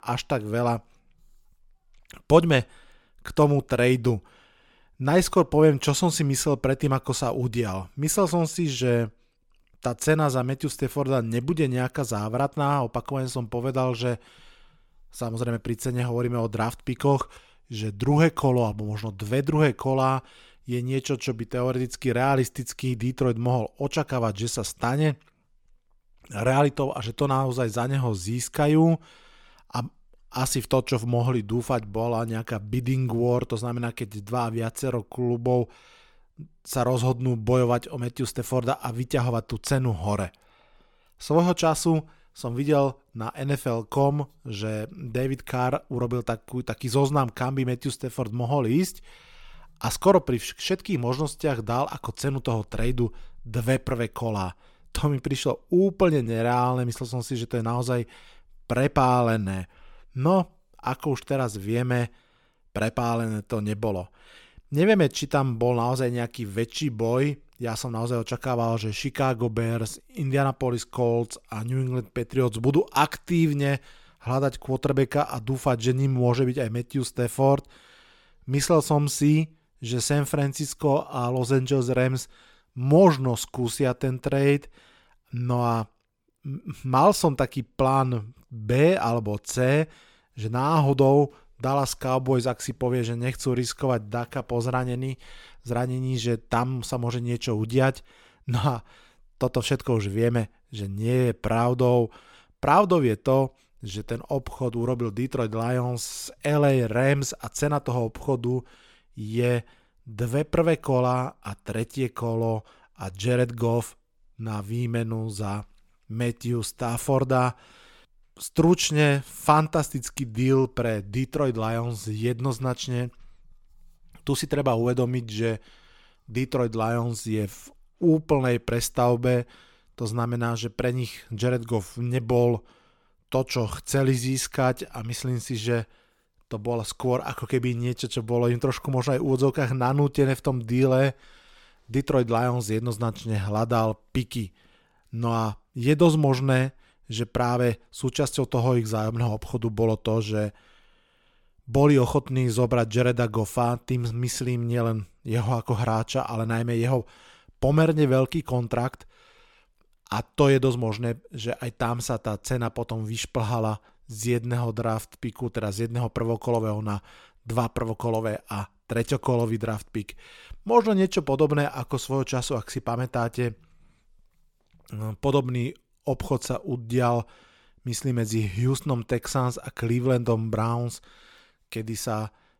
až tak veľa. Poďme k tomu tradu. Najskôr poviem, čo som si myslel predtým, ako sa udial. Myslel som si, že tá cena za Matthew Stafforda nebude nejaká závratná. Opakovane som povedal, že samozrejme pri cene hovoríme o draftpikoch, že druhé kolo, alebo možno dve druhé kola, je niečo, čo by teoreticky, realistický Detroit mohol očakávať, že sa stane realitou a že to naozaj za neho získajú. A asi v to, čo v mohli dúfať, bola nejaká bidding war, to znamená, keď dva viacero klubov, sa rozhodnú bojovať o Matthew Stafforda a vyťahovať tú cenu hore. Svojho času som videl na NFL.com, že David Carr urobil takú, taký zoznam, kam by Matthew Stafford mohol ísť a skoro pri všetkých možnostiach dal ako cenu toho tradu dve prvé kolá. To mi prišlo úplne nereálne, myslel som si, že to je naozaj prepálené. No, ako už teraz vieme, prepálené to nebolo. Nevieme, či tam bol naozaj nejaký väčší boj. Ja som naozaj očakával, že Chicago Bears, Indianapolis Colts a New England Patriots budú aktívne hľadať quarterbacka a dúfať, že ním môže byť aj Matthew Stafford. Myslel som si, že San Francisco a Los Angeles Rams možno skúsia ten trade. No a mal som taký plán B alebo C, že náhodou Dallas Cowboys, ak si povie, že nechcú riskovať Daka po zranení, zranení, že tam sa môže niečo udiať. No a toto všetko už vieme, že nie je pravdou. Pravdou je to, že ten obchod urobil Detroit Lions, LA Rams a cena toho obchodu je dve prvé kola a tretie kolo a Jared Goff na výmenu za Matthew Stafforda. Stručne, fantastický deal pre Detroit Lions jednoznačne. Tu si treba uvedomiť, že Detroit Lions je v úplnej prestavbe. To znamená, že pre nich Jared Goff nebol to, čo chceli získať. A myslím si, že to bolo skôr ako keby niečo, čo bolo im trošku možno aj v úvodzovkách nanútené v tom deale. Detroit Lions jednoznačne hľadal piky. No a je dosť možné že práve súčasťou toho ich zájomného obchodu bolo to, že boli ochotní zobrať Jareda Goffa, tým myslím nielen jeho ako hráča, ale najmä jeho pomerne veľký kontrakt a to je dosť možné, že aj tam sa tá cena potom vyšplhala z jedného draft picku, teda z jedného prvokolového na dva prvokolové a treťokolový draft Možno niečo podobné ako svojho času, ak si pamätáte, podobný Obchod sa udial, myslím, medzi Houstonom Texans a Clevelandom Browns, kedy sa